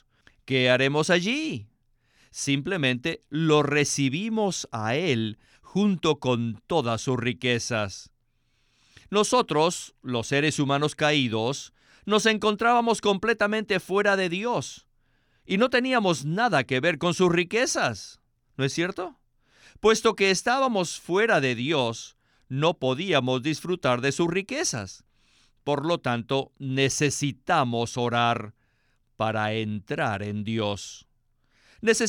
¿qué haremos allí? Simplemente lo recibimos a Él junto con todas sus riquezas. Nosotros, los seres humanos caídos, nos encontrábamos completamente fuera de Dios y no teníamos nada que ver con sus riquezas, ¿no es cierto? Puesto que estábamos fuera de Dios, no podíamos disfrutar de sus riquezas. Por lo tanto, necesitamos orar para entrar en Dios.